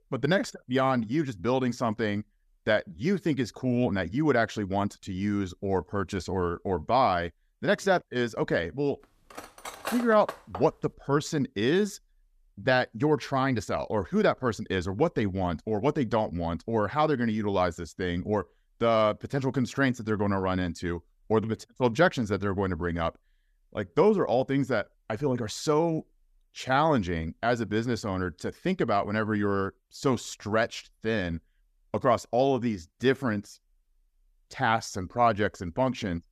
but the next step beyond you just building something that you think is cool and that you would actually want to use or purchase or, or buy. The next step is okay, well, figure out what the person is that you're trying to sell or who that person is or what they want or what they don't want or how they're going to utilize this thing or the potential constraints that they're going to run into or the potential objections that they're going to bring up. Like those are all things that I feel like are so challenging as a business owner to think about whenever you're so stretched thin. Across all of these different tasks and projects and functions.